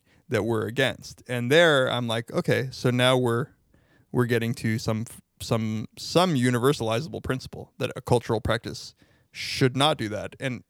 that we're against and there I'm like okay so now we're we're getting to some some some universalizable principle that a cultural practice should not do that and